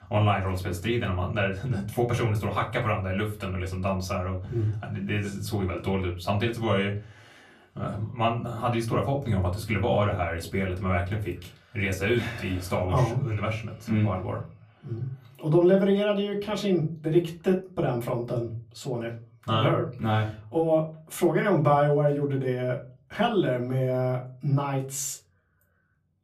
online-rollspelstriderna, när, man, när, när två personer står och hackar på varandra i luften och liksom dansar. Och, mm. ja, det, det såg ju väldigt dåligt ut. Samtidigt så var ju man hade ju stora förhoppningar om att det skulle vara det här spelet man verkligen fick resa ut i Star Wars-universumet ja. mm. på allvar. Mm. Och de levererade ju kanske inte riktigt på den fronten, så ni, nej. nej. Och frågan är om Bioware gjorde det heller med Knights...